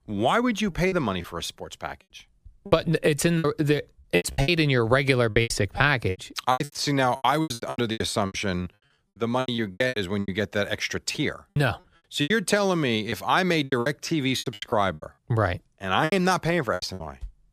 why would you pay the money for a sports package? But it's in the the it's paid in your regular basic package. I see now, I was under the assumption the money you get is when you get that extra tier. No, so you're telling me if I'm a direct TV subscriber, right, and I am not paying for sNY.